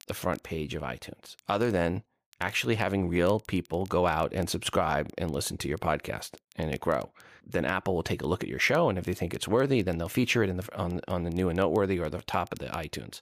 the front page of iTunes other than Actually having real people go out and subscribe and listen to your podcast and it grow. Then Apple will take a look at your show. And if they think it's worthy, then they'll feature it in the, on, on the new and noteworthy or the top of the iTunes.